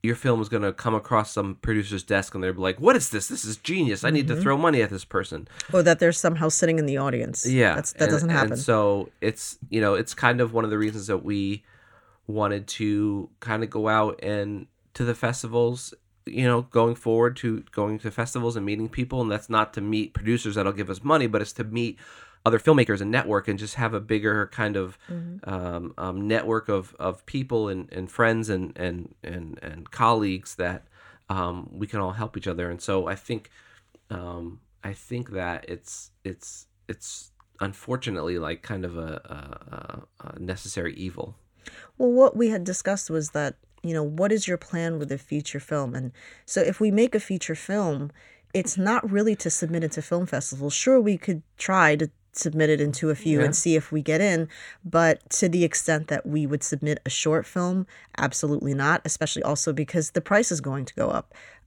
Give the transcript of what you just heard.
your film is going to come across some producer's desk and they're like, "What is this? This is genius! Mm-hmm. I need to throw money at this person." Or that they're somehow sitting in the audience. Yeah, That's, that and, doesn't happen. And so it's you know, it's kind of one of the reasons that we wanted to kind of go out and to the festivals, you know going forward to going to festivals and meeting people and that's not to meet producers that'll give us money, but it's to meet other filmmakers and network and just have a bigger kind of mm-hmm. um, um, network of, of people and, and friends and and, and, and colleagues that um, we can all help each other. And so I think um, I think that it's it's it's unfortunately like kind of a, a, a necessary evil well what we had discussed was that you know what is your plan with a feature film and so if we make a feature film it's not really to submit it to film festivals sure we could try to submit it into a few yeah. and see if we get in but to the extent that we would submit a short film absolutely not especially also because the price is going to go up